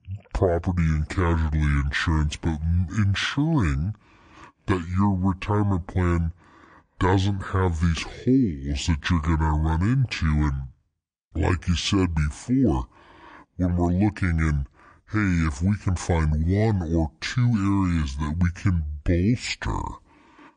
property and casualty insurance, but ensuring that your retirement plan doesn't have these holes that you're going to run into. And like you said before, when we're looking and hey, if we can find one or two areas that we can bolster,